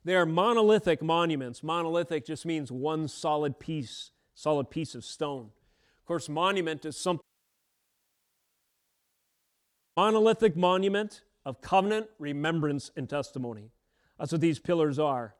they are monolithic monuments monolithic just means one solid piece solid piece of stone of course monument is something monolithic monument of covenant remembrance and testimony that's what these pillars are